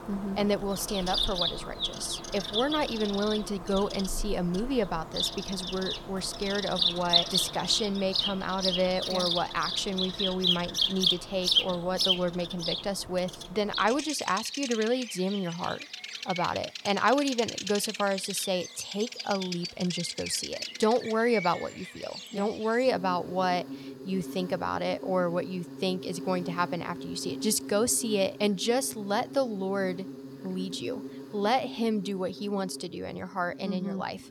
mm-hmm. and that we'll stand up for what is righteous. If we're not even willing to go and see a movie about this because we're, we're scared of what discussion may come out of it or yeah. what action we feel we might need to take or what the Lord may convict us. Us with, then I would just ask you to really examine your heart about it. And I would even go so far as to say, take a leap and just go see it. Don't worry about what you feel. Don't worry about what you think about it or what you think is going to happen after you see it. Just go see it and just let the Lord. Lead you. Let him do what he wants to do in your heart and mm-hmm. in your life.